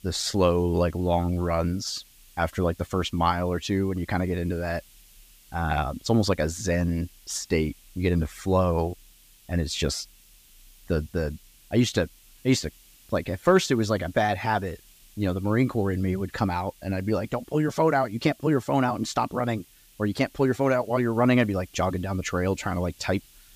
the slow, like long runs after like the first mile or two. And you kind of get into that. Um, uh, it's almost like a zen state. You get into flow and it's just the, the, I used to, I used to like at first it was like a bad habit. You know, the Marine Corps in me would come out and I'd be like, don't pull your phone out. You can't pull your phone out and stop running, or you can't pull your phone out while you're running. I'd be like jogging down the trail trying to like type,